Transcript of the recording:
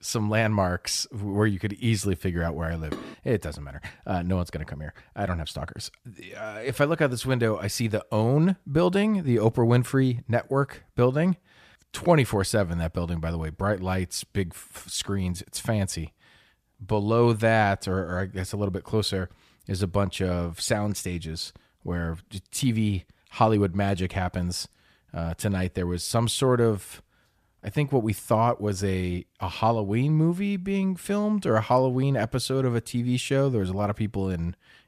some landmarks where you could easily figure out where I live. It doesn't matter. Uh, no one's going to come here. I don't have stalkers. Uh, if I look out this window, I see the own building, the Oprah Winfrey Network building. 24 7, that building, by the way. Bright lights, big f- screens. It's fancy. Below that, or, or I guess a little bit closer, is a bunch of sound stages where TV Hollywood magic happens. Uh, tonight, there was some sort of. I think what we thought was a, a Halloween movie being filmed or a Halloween episode of a TV show. There was a lot of people in,